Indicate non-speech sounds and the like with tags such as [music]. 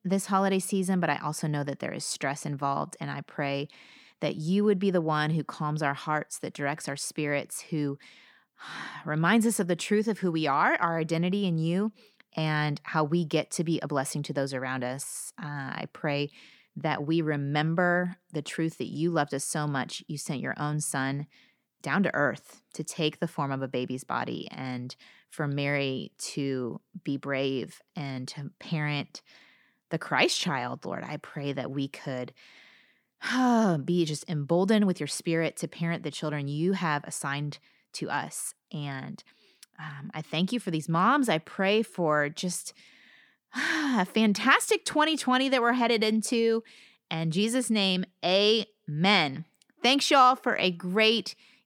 this holiday season, but I also know that there is stress involved. And I pray that you would be the one who calms our hearts, that directs our spirits, who [sighs] reminds us of the truth of who we are, our identity in you, and how we get to be a blessing to those around us. Uh, I pray that we remember the truth that you loved us so much. You sent your own son down to earth to take the form of a baby's body and for Mary to be brave and to parent. The Christ child, Lord, I pray that we could uh, be just emboldened with your spirit to parent the children you have assigned to us. And um, I thank you for these moms. I pray for just uh, a fantastic 2020 that we're headed into. And In Jesus' name, amen. Thanks, y'all, for a great.